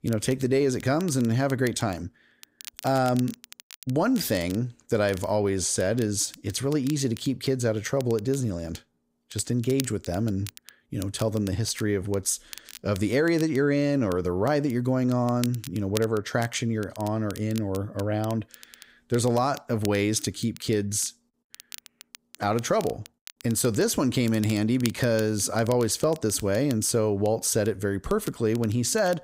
you know, take the day as it comes and have a great time. Um, one thing that I've always said is it's really easy to keep kids out of trouble at Disneyland. Just engage with them and, you know, tell them the history of what's of the area that you're in or the ride that you're going on, you know, whatever attraction you're on or in or around. There's a lot of ways to keep kids out of trouble. And so this one came in handy because I've always felt this way and so Walt said it very perfectly when he said